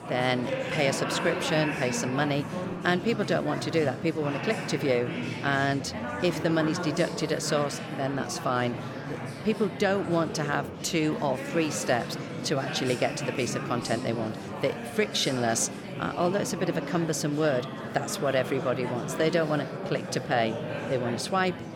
then pay a subscription, pay some money, and people don't want to do that. People want to click to view, and if the money's deducted at source, then that's fine. People don't want to have two or three steps to actually get to the piece of content they want. They frictionless, uh, although it's a bit of a cumbersome word. That's what everybody wants. They don't want to click to pay. They want to swipe